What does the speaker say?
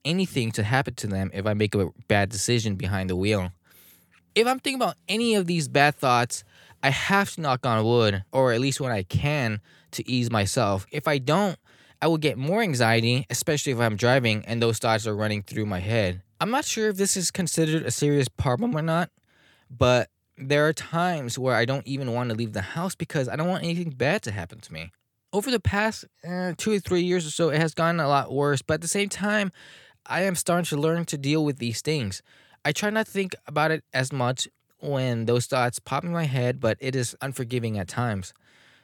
anything to happen to them if i make a bad decision behind the wheel if I'm thinking about any of these bad thoughts, I have to knock on wood, or at least when I can, to ease myself. If I don't, I will get more anxiety, especially if I'm driving and those thoughts are running through my head. I'm not sure if this is considered a serious problem or not, but there are times where I don't even want to leave the house because I don't want anything bad to happen to me. Over the past eh, two or three years or so, it has gotten a lot worse, but at the same time, I am starting to learn to deal with these things. I try not to think about it as much when those thoughts pop in my head, but it is unforgiving at times.